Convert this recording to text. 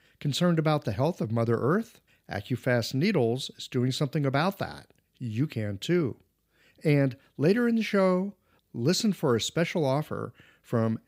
Concerned about the health of Mother Earth? Accufast Needles is doing something about that. You can too. And later in the show, listen for a special offer from